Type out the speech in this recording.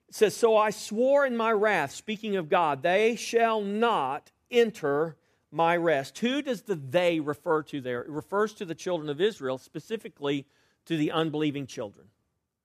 It says, So I swore in my wrath, speaking of God, they shall not enter my rest. Who does the they refer to there? It refers to the children of Israel, specifically to the unbelieving children